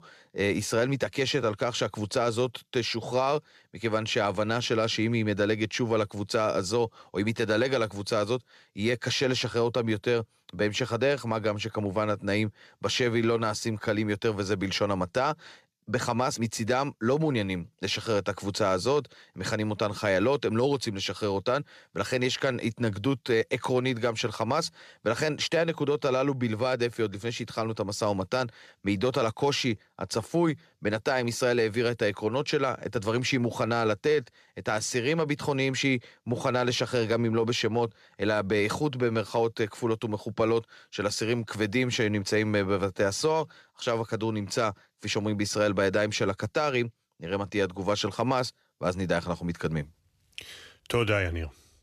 ישראל מתעקשת על כך שהקבוצה הזאת תשוחרר, מכיוון שההבנה שלה שאם היא מדלגת שוב על הקבוצה הזו, או אם היא תדלג על הקבוצה הזאת, יהיה קשה לשחרר אותם יותר בהמשך הדרך, מה גם שכמובן התנאים בשבי לא נעשים קלים יותר וזה בלשון המעטה. בחמאס מצידם לא מעוניינים לשחרר את הקבוצה הזאת, הם מכנים אותן חיילות, הם לא רוצים לשחרר אותן ולכן יש כאן התנגדות עקרונית גם של חמאס ולכן שתי הנקודות הללו בלבד, אפי עוד לפני שהתחלנו את המסע ומתן, מעידות על הקושי הצפוי, בינתיים ישראל העבירה את העקרונות שלה, את הדברים שהיא מוכנה לתת, את האסירים הביטחוניים שהיא מוכנה לשחרר גם אם לא בשמות אלא באיכות במרכאות כפולות ומכופלות של אסירים כבדים שנמצאים בבתי הסוהר, עכשיו הכדור נמצא כפי שאומרים בישראל בידיים של הקטרים, נראה מה תהיה התגובה של חמאס, ואז נדע איך אנחנו מתקדמים. תודה, יניר.